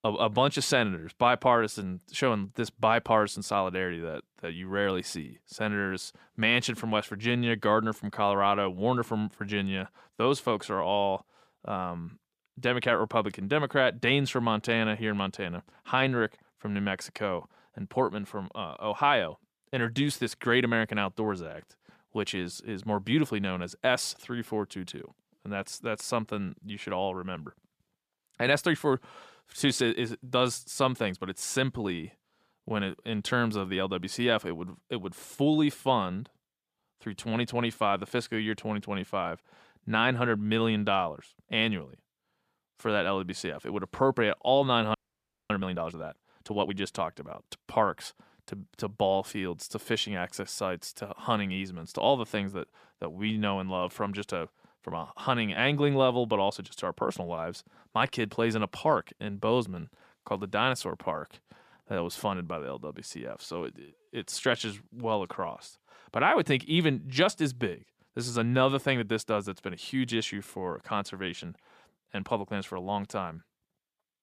A bunch of senators, bipartisan, showing this bipartisan solidarity that, that you rarely see. Senators Manchin from West Virginia, Gardner from Colorado, Warner from Virginia, those folks are all um, Democrat, Republican, Democrat, Danes from Montana, here in Montana, Heinrich from New Mexico, and Portman from uh, Ohio introduced this Great American Outdoors Act, which is, is more beautifully known as S3422. And that's, that's something you should all remember. And s S34- 34 to it does some things, but it's simply, when it in terms of the LWCF, it would it would fully fund through 2025 the fiscal year 2025, nine hundred million dollars annually for that LWCF. It would appropriate all nine hundred million dollars of that to what we just talked about: to parks, to to ball fields, to fishing access sites, to hunting easements, to all the things that that we know and love from just a. From a hunting angling level, but also just to our personal lives. My kid plays in a park in Bozeman called the Dinosaur Park that was funded by the LWCF. So it it stretches well across. But I would think even just as big, this is another thing that this does that's been a huge issue for conservation and public lands for a long time.